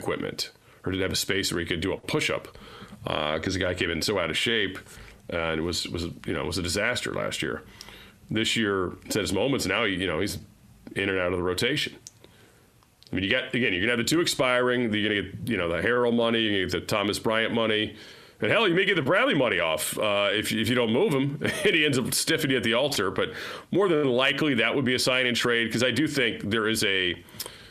or didn't have a space where he could do a push-up because uh, the guy came in so out of shape, uh, and it was, was, you know, it was a disaster last year. This year, it's at his moments now, he, you know, he's in and out of the rotation. I mean, you got, again, you're going to have the two expiring. You're going to get you know, the Harrell money. You're going to get the Thomas Bryant money. And hell, you may get the Bradley money off uh, if, if you don't move him, and he ends up stiffening at the altar. But more than likely, that would be a sign and trade, because I do think there is a